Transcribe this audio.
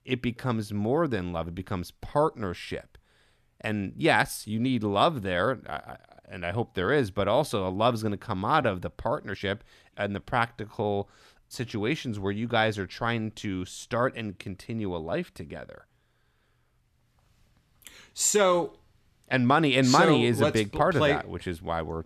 it becomes more than love it becomes partnership and yes you need love there I, and i hope there is but also a love is going to come out of the partnership and the practical situations where you guys are trying to start and continue a life together so and money and so money is a big part play, of that which is why we're,